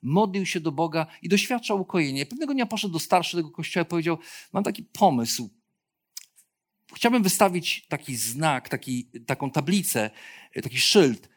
modlił się do Boga i doświadczał ukojenia. Ja pewnego dnia poszedł do starszego kościoła i powiedział: Mam taki pomysł. Chciałbym wystawić taki znak, taki, taką tablicę, taki szyld.